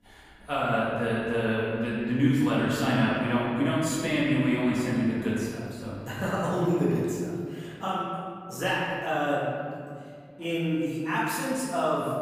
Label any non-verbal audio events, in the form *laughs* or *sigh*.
uh, the, the the the newsletter. Sign up. We don't we don't spam you. We only send you the good stuff. So *laughs* only the good stuff. Um, Zach, uh, in the absence of